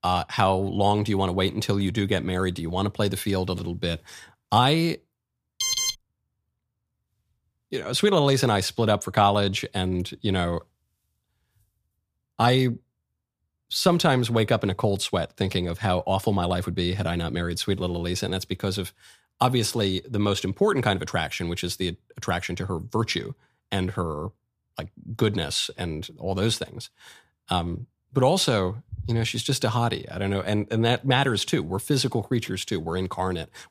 how long do you want to wait until you do get married? Do you want to play the field a little bit? I, you know, sweet little Lisa and I split up for college, and you know, I sometimes wake up in a cold sweat thinking of how awful my life would be had i not married sweet little lisa and that's because of obviously the most important kind of attraction which is the attraction to her virtue and her like goodness and all those things um but also you know she's just a hottie i don't know and and that matters too we're physical creatures too we're incarnate